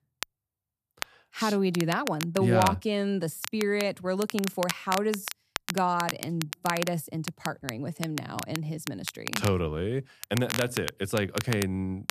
how do we do that one? The yeah. walk in the Spirit. We're looking for how does. God invite us into partnering with Him now in His ministry. Totally. And that, that's it. It's like, okay,